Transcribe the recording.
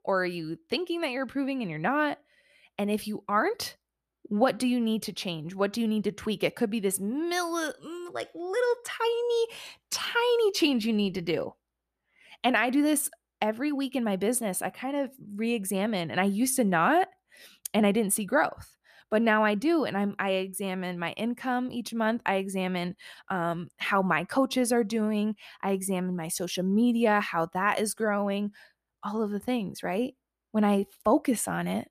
or are you thinking that you're improving and you're not? And if you aren't, what do you need to change? What do you need to tweak? It could be this mill- like little tiny, tiny change you need to do. And I do this every week in my business. I kind of re-examine and I used to not and I didn't see growth, but now I do. And I'm, I examine my income each month. I examine um, how my coaches are doing. I examine my social media, how that is growing, all of the things, right? When I focus on it,